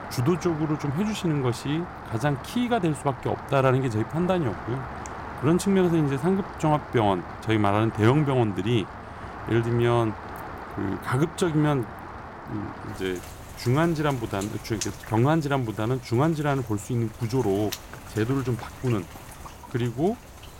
주도적으로 좀 해주시는 것이 가장 키가 될 수밖에 없다라는 게 저희 판단이었고요. 그런 측면에서 이제 상급종합병원, 저희 말하는 대형병원들이 예를 들면 그 가급적이면 이제 중한 질환보다는, 경한 질환보다는 중한 질환을 볼수 있는 구조로 제도를 좀 바꾸는. 그리고,